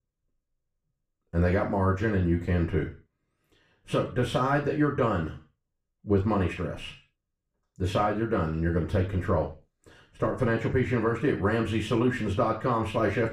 and they got margin, and you can too. So decide that you're done with money stress. Decide you're done and you're gonna take control. Start Financial Peace University at ramseysolutions dot slash